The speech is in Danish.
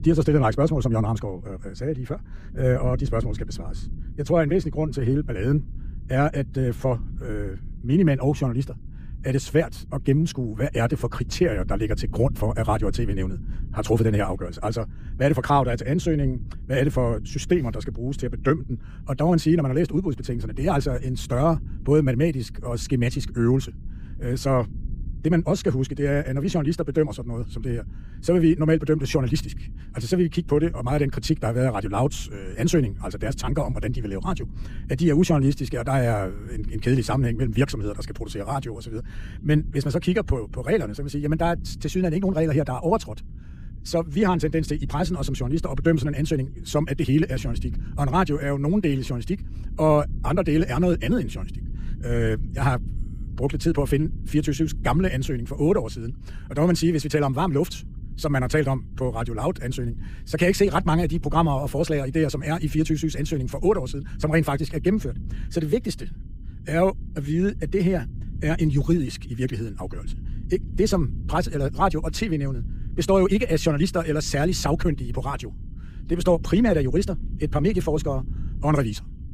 de har så stillet en række spørgsmål, som Jørgen Ramsgaard sagde lige før, og de spørgsmål skal besvares. Jeg tror, at en væsentlig grund til hele balladen er, at for øh, minimænd og journalister er det svært at gennemskue, hvad er det for kriterier, der ligger til grund for, at radio og tv-nævnet har truffet den her afgørelse. Altså, hvad er det for krav, der er til ansøgningen? hvad er det for systemer, der skal bruges til at bedømme den? Og der må man sige, når man har læst udbudsbetingelserne, det er altså en større både matematisk og schematisk øvelse. Så det, man også skal huske, det er, at når vi journalister bedømmer sådan noget som det her, så vil vi normalt bedømme det journalistisk. Altså, så vil vi kigge på det, og meget af den kritik, der har været af Radio Louds ansøgning, altså deres tanker om, hvordan de vil lave radio, at de er usjournalistiske, og der er en, en kedelig sammenhæng mellem virksomheder, der skal producere radio osv. Men hvis man så kigger på, på reglerne, så kan man sige, jamen der er t- til syden af ikke nogen regler her, der er overtrådt. Så vi har en tendens til i pressen og som journalister at bedømme sådan en ansøgning som, at det hele er journalistik. Og en radio er jo nogle dele journalistik, og andre dele er noget andet end journalistik. Øh, jeg har brugt lidt tid på at finde 24-7's gamle ansøgning for 8 år siden. Og der må man sige, hvis vi taler om varm luft, som man har talt om på Radio Loud ansøgning, så kan jeg ikke se ret mange af de programmer og forslag og idéer, som er i 24-7's ansøgning for 8 år siden, som rent faktisk er gennemført. Så det vigtigste er jo at vide, at det her er en juridisk i virkeligheden afgørelse. Ikke det, som Presse- eller radio- og tv-nævnet består jo ikke af journalister eller særligt sagkyndige på radio. Det består primært af jurister, et par medieforskere og en revisor.